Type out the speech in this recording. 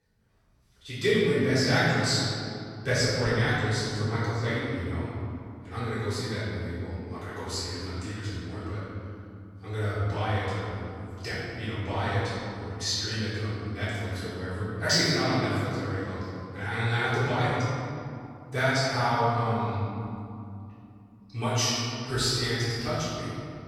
She did win best actress, best supporting actress for Michael Clayton, you know. And I'm going to go see that movie. Well, I'm not going to go see it. It's not in theaters anymore, but I'm going to buy it or, you know, buy it or stream it on Netflix or wherever. Actually, it's not on Netflix. I already looked. I have to buy it. That's how um, much her stance has touched me.